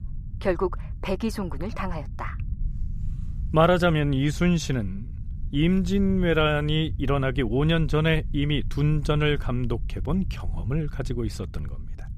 결국 백의 종군을 당하였다. 말하자면 이순신은 임진왜란이 일어나기 5년 전에 이미 둔전을 감독해 본 경험을 가지고 있었던 겁니다.